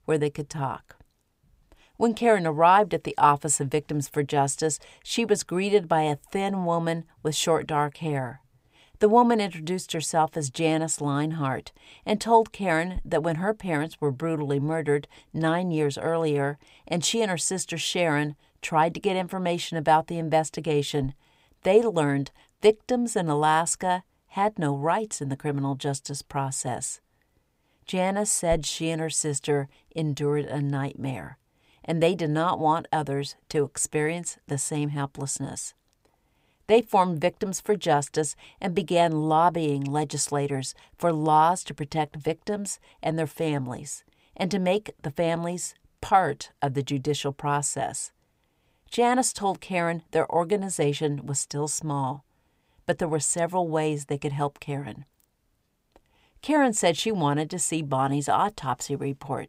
where they could talk. when karen arrived at the office of victims for justice she was greeted by a thin woman with short dark hair the woman introduced herself as janice linehart and told karen that when her parents were brutally murdered nine years earlier and she and her sister sharon. Tried to get information about the investigation, they learned victims in Alaska had no rights in the criminal justice process. Janice said she and her sister endured a nightmare, and they did not want others to experience the same helplessness. They formed Victims for Justice and began lobbying legislators for laws to protect victims and their families and to make the families part of the judicial process. Janice told Karen their organization was still small, but there were several ways they could help Karen. Karen said she wanted to see Bonnie's autopsy